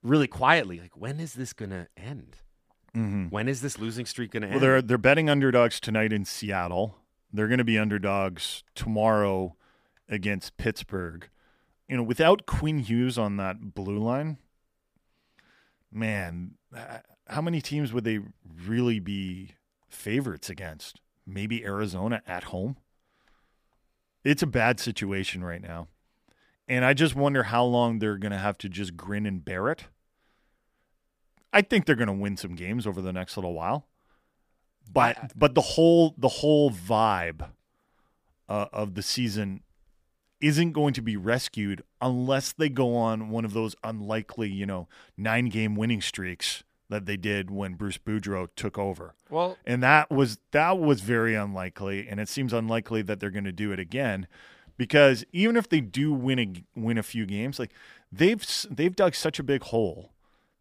really quietly like when is this gonna end. Mm-hmm. When is this losing streak going to end? Well they're they're betting underdogs tonight in Seattle. They're going to be underdogs tomorrow against Pittsburgh. You know, without Quinn Hughes on that blue line, man, how many teams would they really be favorites against? Maybe Arizona at home. It's a bad situation right now. And I just wonder how long they're going to have to just grin and bear it. I think they're going to win some games over the next little while, but yeah. but the whole the whole vibe uh, of the season isn't going to be rescued unless they go on one of those unlikely you know nine game winning streaks that they did when Bruce Boudreaux took over. Well, and that was that was very unlikely, and it seems unlikely that they're going to do it again, because even if they do win a, win a few games, like they've they've dug such a big hole.